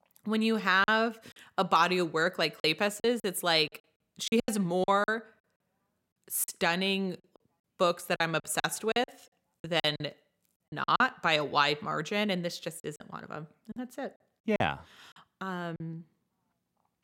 when you have a body of work like Claypuss's, it's like she has more stunning books that I'm obsessed with than not by a wide margin. And this just isn't one of them. And that's it. Yeah. Um.